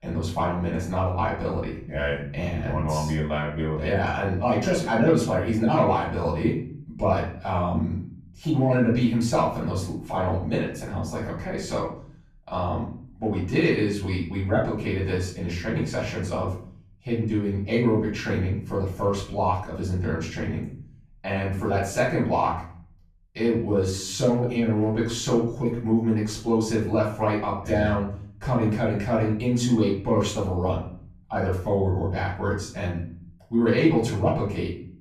in those final minutes, not a liability. Yeah. And don't want to be a liability. Yeah. And like, trust me, I know this player, he's not a liability, but um, he wanted to be himself in those final minutes, and I was like, okay. So, um, what we did is we we replicated this in his training sessions of him doing aerobic training for the first block of his endurance training, and for that second block, it was so anaerobic, so quick movement, explosive, left, right, up, down, Amen. cutting, cutting, cutting into a burst of a run, either forward or backwards, and we were able to replicate